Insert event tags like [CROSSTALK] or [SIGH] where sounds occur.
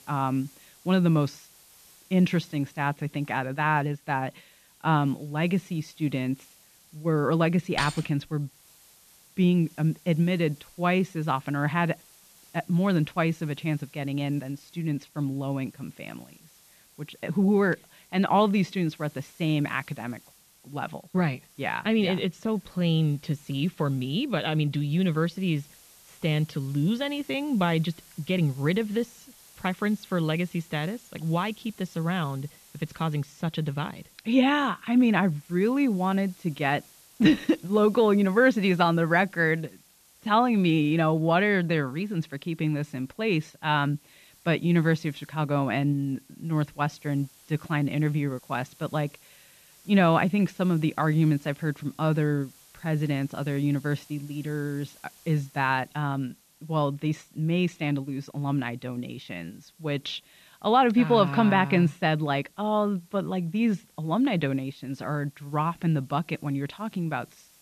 Um, one of the most interesting stats, I think, out of that is that um, legacy students were, or legacy applicants were being um, admitted twice as often or had. More than twice of a chance of getting in than students from low income families, which who were, and all of these students were at the same academic level. Right. Yeah. I mean, it's so plain to see for me, but I mean, do universities stand to lose anything by just getting rid of this preference for legacy status? Like, why keep this around if it's causing such a divide? Yeah. I mean, I really wanted to get [LAUGHS] local universities on the record. Telling me, you know, what are their reasons for keeping this in place? Um, but University of Chicago and Northwestern declined interview requests. But, like, you know, I think some of the arguments I've heard from other presidents, other university leaders, is that, um, well, they may stand to lose alumni donations, which a lot of people ah. have come back and said, like, oh, but like these alumni donations are a drop in the bucket when you're talking about s-